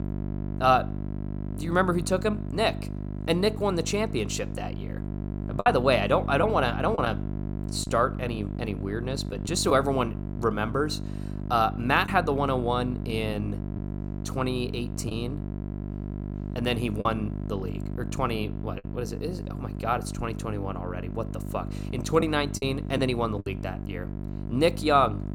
Uh, do you remember who took him? Nick, and Nick won the championship that year. And by the way, I don't I don't want to I don't want to start any any weirdness, but just so everyone remembers. Uh, Matt had the 101 in 2018, and then he won the league. Or 20 what? What is it? is it? Oh my God! It's 2021 already. What the fuck? In 2019, and then he won the league that year. Nick Young